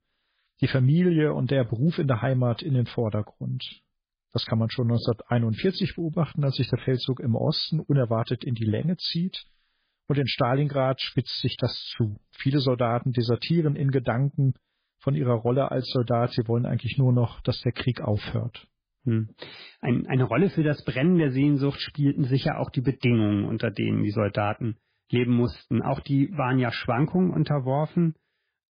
die Familie und der Beruf in der Heimat in den Vordergrund. Das kann man schon 1941 beobachten, als sich der Feldzug im Osten unerwartet in die Länge zieht. Und in Stalingrad spitzt sich das zu. Viele Soldaten desertieren in Gedanken, von ihrer Rolle als Soldat. Sie wollen eigentlich nur noch, dass der Krieg aufhört. Hm. Ein, eine Rolle für das Brennen der Sehnsucht spielten sicher auch die Bedingungen, unter denen die Soldaten leben mussten. Auch die waren ja Schwankungen unterworfen,